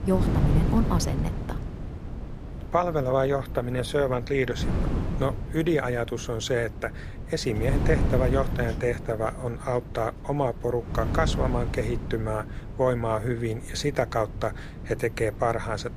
johtaminen on asennetta. Palveleva johtaminen, servant leadership, No, ydinajatus on se, että esimiehen tehtävä, johtajan tehtävä on auttaa omaa porukkaa kasvamaan, kehittymään, voimaan hyvin ja sitä kautta he tekevät parhaansa